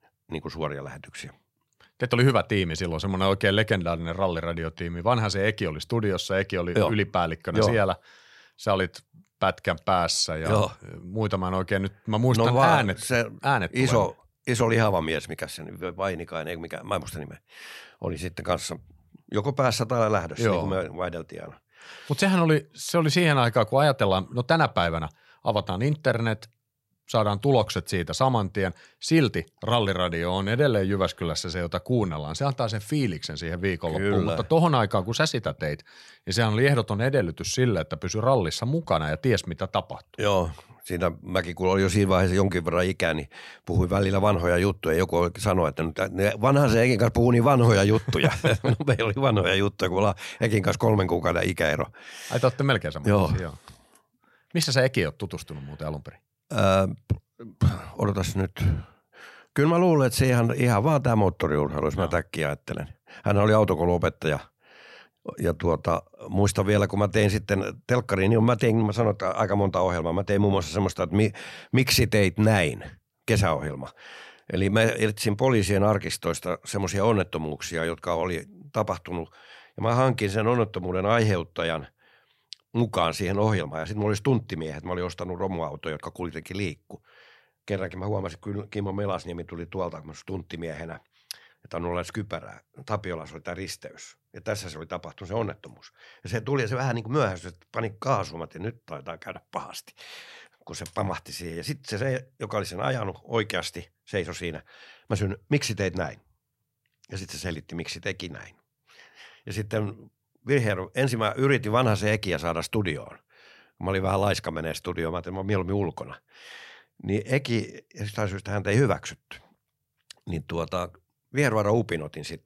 niin kuin suoria lähetyksiä. Teit oli hyvä tiimi silloin, semmoinen oikein legendaarinen ralliradiotiimi. Vanha se Eki oli studiossa, Eki oli Joo. ylipäällikkönä Joo. siellä. Sä olit pätkän päässä Joo. ja muita mä oikein nyt, mä muistan no vaan, äänet, se äänet iso se oli ihan mies, mikä se vainikainen, ei mikä, mä mukaan, nime oli sitten kanssa joko päässä tai lähdössä, Joo. niin kuin me Mutta sehän oli, se oli siihen aikaan, kun ajatellaan, no tänä päivänä avataan internet, saadaan tulokset siitä saman tien. Silti Ralliradio on edelleen Jyväskylässä se, jota kuunnellaan. Se antaa sen fiiliksen siihen viikonloppuun, mutta tohon aikaan, kun sä sitä teit, niin sehän oli ehdoton edellytys sille, että pysy rallissa mukana ja ties mitä tapahtuu. Joo, siinä mäkin kun olin jo siinä vaiheessa jonkin verran ikäni, niin puhuin välillä vanhoja juttuja. Joku sanoi, että vanhan se Ekin kanssa puhuu niin vanhoja juttuja. Meillä oli vanhoja juttuja, kun me ollaan Ekin kanssa kolmen kuukauden ikäero. Ai, te olette melkein samoin. Joo. Kisi, jo. Missä se Ekin on tutustunut muuten alun perin? Öö, – Odotas nyt. Kyllä mä luulen, että se ihan, ihan vaan tämä moottoriurhailu, mä no. täkkiä ajattelen. Hän oli autokouluopettaja. Ja tuota, muista vielä, kun mä tein sitten telkkariin, niin mä tein, mä sanoin, aika monta ohjelmaa. Mä tein muun mm. muassa semmoista, että mi, miksi teit näin? Kesäohjelma. Eli mä etsin poliisien arkistoista semmoisia onnettomuuksia, jotka oli tapahtunut. Ja mä hankin sen onnettomuuden aiheuttajan mukaan siihen ohjelmaan. Ja sitten mulla oli stunttimiehet, mä olin ostanut romuautoja, jotka kuitenkin liikku. Kerrankin mä huomasin, kun Kimmo Melasniemi tuli tuolta stunttimiehenä, että on ollut edes kypärää. Tapiolas oli tämä risteys. Ja tässä se oli tapahtunut se onnettomuus. Ja se tuli ja se vähän niin kuin myöhässä, että pani kaasumat ja nyt taitaa käydä pahasti, kun se pamahti siihen. Ja sitten se, joka oli sen ajanut oikeasti, seisoi siinä. Mä sanoin, miksi teit näin? Ja sitten se selitti, miksi teki näin. Ja sitten Ensimmä ensin mä yritin vanha se ekiä saada studioon. mä olin vähän laiska menee studioon, mä ajattelin, mä mieluummin ulkona. Niin eki, ja sitä syystä häntä ei hyväksytty, niin tuota, Vieruara upinotin